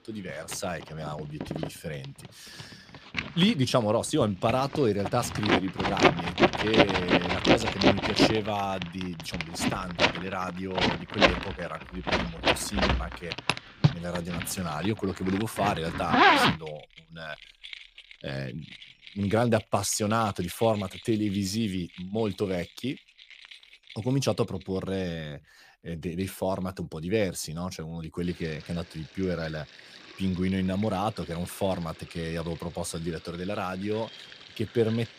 diversa e che aveva obiettivi differenti. Lì, diciamo, Rossi, ho imparato in realtà a scrivere i programmi perché la cosa che non mi piaceva, di, diciamo, degli standard delle radio di quell'epoca erano tutti i programmi molto simili, ma anche nelle radio nazionali. Io quello che volevo fare, in realtà, essendo un, eh, un grande appassionato di format televisivi molto vecchi. Ho cominciato a proporre eh, dei, dei format un po' diversi, no? Cioè, uno di quelli che, che è andato di più era Il Pinguino innamorato, che era un format che avevo proposto al direttore della radio, che